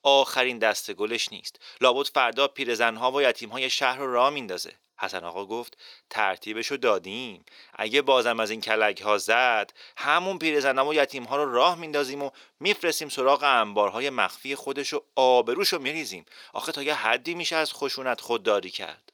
آخرین دست گلش نیست لابد فردا پیرزنها و یتیمهای شهر رو میندازه حسن آقا گفت ترتیبشو دادیم اگه بازم از این کلک ها زد همون پیر و یتیم ها رو راه میندازیم و میفرستیم سراغ انبارهای مخفی خودش و آبروشو میریزیم آخه تا یه حدی میشه از خشونت خودداری کرد